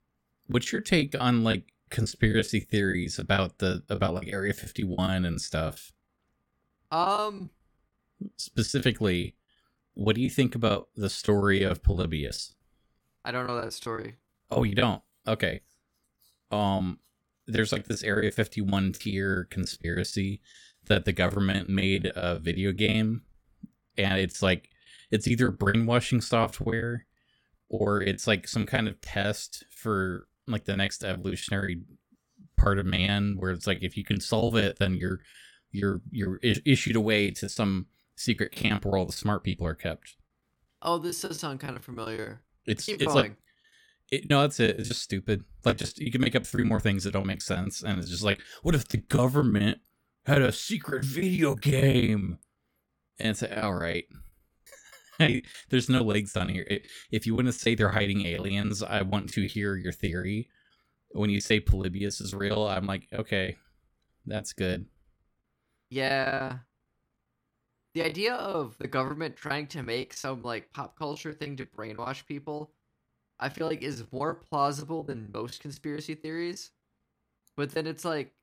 What's your take on like? Conspiracy theories about the, about like Area 51 and stuff. Um, specifically, what do you think about the story of Polybius? I don't know that story. Oh, you don't? Okay. Um, there's like this Area 51 tier conspiracy that the government made a video game and it's like, it's either brainwashing software or it's like some kind of test for like the next evolutionary part of man where it's like if you can solve it then you're you're you're is- issued away to some secret camp where all the smart people are kept oh this does sound kind of familiar it's, Keep it's going. like it, no that's it it's just stupid like just you can make up three more things that don't make sense and it's just like what if the government had a secret video game and it's all right. I, there's no legs on here. If you want to say they're hiding aliens, I want to hear your theory. When you say Polybius is real, I'm like, okay, that's good. Yeah, the idea of the government trying to make some like pop culture thing to brainwash people, I feel like is more plausible than most conspiracy theories. But then it's like,